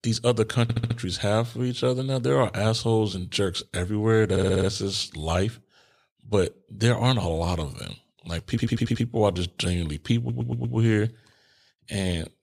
these other countries have for each other now there are assholes and jerks everywhere that's just life but there aren't a lot of them like people are just genuinely people here and